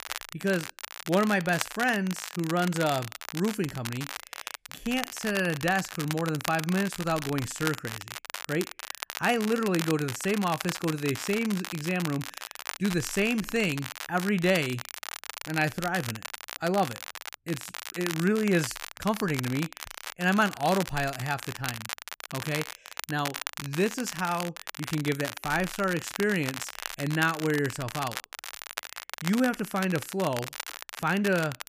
Because one of my best friends who runs a roofing company can't sit at a desk for more than five minutes without going sir crazy right i literally go to the same office go to the same exam room do the same thing every day and i thrive in it i love it it's it really is comforting to me and i'm on autopilot half the time okay now this is how you can give that five star experience and not wear yourself out you have to find a flow Find a